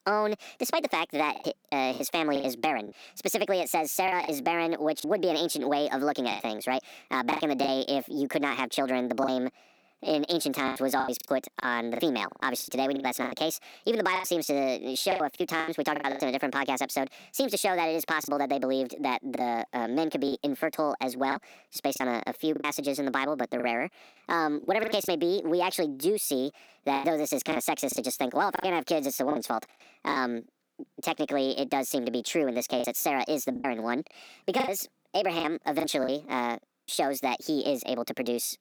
own, despite the fact that his family is barren. Specifically, it says Sarah is barren, which would be an ancient way of looking at things, right? Uh, back in the day, if you could not have children, the blame in ancient times was always put on the female. obviously today we know that's not the case. even the bible seems to show a few times, we talked about this in a different podcast episode, seems to show that it is possible that they believed that the uh, men could be infertile as well, just based on a, a few passages in the bible, but they're rarer. Um, whatever the case may be, we actually do see that though this is kind of sexist to just think, well, if i can't have kids, it's the woman's fault. Um, technically, it does seem to be true in this case that Sarah is the barren one, because Abraham eventually uh, shows that he is able to produce